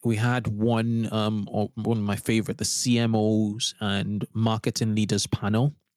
we had one, um, or one of my favorite, the CMOs and marketing leaders panel.